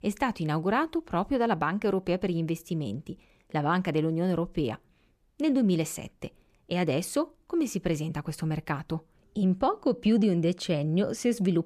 è stato inaugurato proprio dalla Banca europea per gli investimenti, la Banca dell'Unione europea, nel 2007. E adesso come si presenta questo mercato? In poco più di un decennio si è